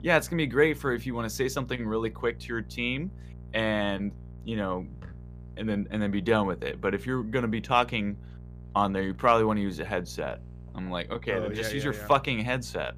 "Yeah, it's going to be great for if you want to say something really quick to your team and, you know, and then and then be done with it. But if you're going to be talking on there, you probably want to use a headset." I'm like, "Okay, oh, then just yeah, use yeah, your yeah. fucking headset.